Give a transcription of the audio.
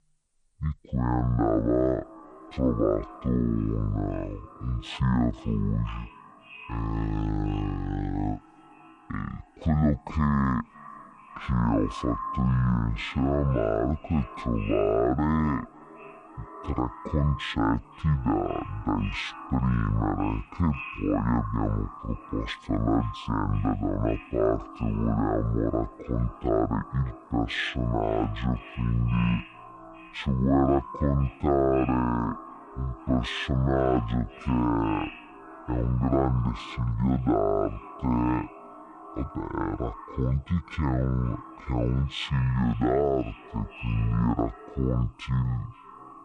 di cui andava trovato un, un fil rouge eh, e quello che, che ho fatto io insieme a Marco è trovare i tre concetti da, da esprimere che poi abbiamo proposto all'azienda, da una parte volevamo raccontare il personaggio quindi se vuoi raccontare un personaggio che è, è un grande figlio d'arte, vabbè racconti che è un, che è un figlio d'arte, quindi racconti,